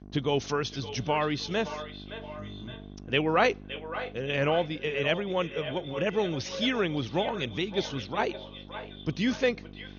to go first as jabari smith mm-hmm. and they were right and, and all the and everyone what, what everyone was hearing was wrong and vegas was right but do you think